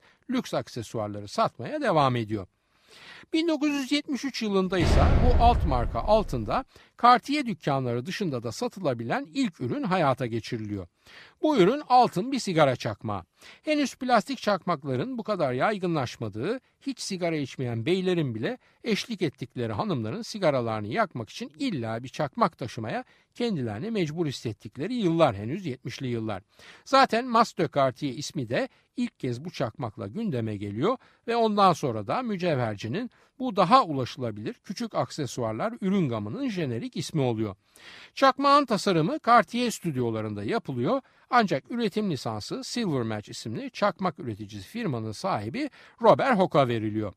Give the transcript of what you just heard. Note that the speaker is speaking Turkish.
lüks aksesuarları satmaya devam ediyor. 1973 yılında ise bu alt marka altında Cartier dükkanları dışında da satılabilen ilk ürün hayata geçiriliyor buyurun altın bir sigara çakma henüz plastik çakmakların bu kadar yaygınlaşmadığı hiç sigara içmeyen beylerin bile eşlik ettikleri hanımların sigaralarını yakmak için illa bir çakmak taşımaya kendilerini mecbur hissettikleri yıllar henüz 70'li yıllar zaten mas dökartı ismi de ilk kez bu çakmakla gündeme geliyor ve ondan sonra da mücevhercinin bu daha ulaşılabilir küçük aksesuarlar ürün gamının jenerik ismi oluyor. Çakmağın tasarımı Cartier stüdyolarında yapılıyor ancak üretim lisansı Silver Match isimli çakmak üreticisi firmanın sahibi Robert Hock'a veriliyor.